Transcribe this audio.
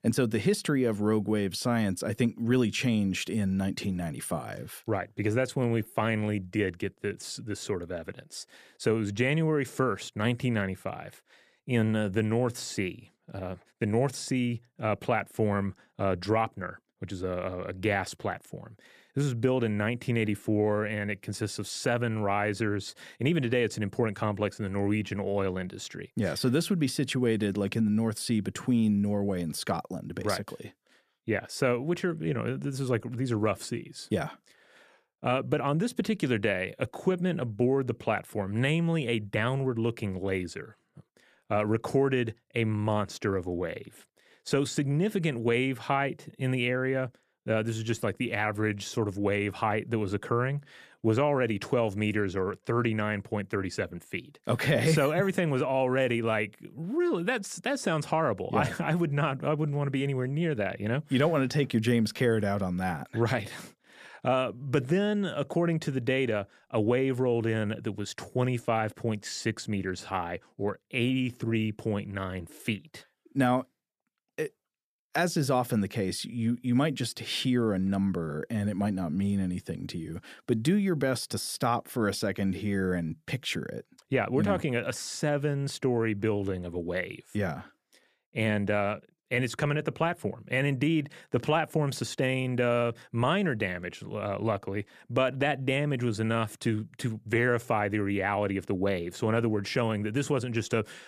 And so the history of rogue wave science, I think, really changed in 1995, right? Because that's when we finally did get this this sort of evidence. So it was January 1st, 19. In uh, the North Sea, uh, the North Sea uh, platform uh, Dropner, which is a, a gas platform. This was built in 1984, and it consists of seven risers. And even today, it's an important complex in the Norwegian oil industry. Yeah, so this would be situated like in the North Sea between Norway and Scotland, basically. Right. Yeah. So, which are you know? This is like these are rough seas. Yeah. Uh, but on this particular day, equipment aboard the platform, namely a downward-looking laser, uh, recorded a monster of a wave. So significant wave height in the area—this uh, is just like the average sort of wave height that was occurring—was already twelve meters or thirty-nine point thirty-seven feet. Okay. So everything was already like really—that's—that sounds horrible. Yeah. I, I would not—I wouldn't want to be anywhere near that. You know. You don't want to take your James Carrot out on that, right? Uh, but then, according to the data, a wave rolled in that was twenty five point six meters high, or eighty three point nine feet. Now, it, as is often the case, you you might just hear a number and it might not mean anything to you. But do your best to stop for a second here and picture it. Yeah, we're you talking know? a seven story building of a wave. Yeah, and. Uh, and it's coming at the platform, and indeed, the platform sustained uh, minor damage. Uh, luckily, but that damage was enough to to verify the reality of the wave. So, in other words, showing that this wasn't just a,